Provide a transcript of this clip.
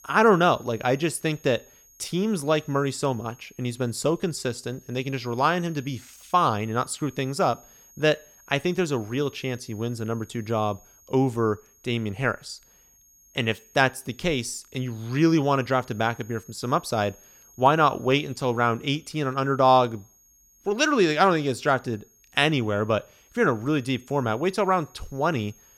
I don't know. Like I just think that teams like Murray so much, and he's been so consistent, and they can just rely on him to be fine and not screw things up. That. I think there's a real chance he wins a number two job over Damian Harris. And if that's the case, and you really want to draft a backup here from some upside, why not wait until round 18 on underdog? Well, literally, like, I don't think he gets drafted anywhere. But if you're in a really deep format, wait till round 20,